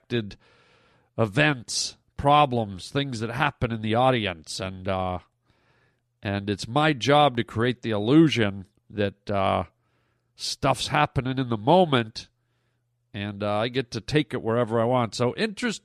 events, problems, things that happen in the audience and uh and it's my job to create the illusion that uh stuff's happening in the moment, and uh, I get to take it wherever I want so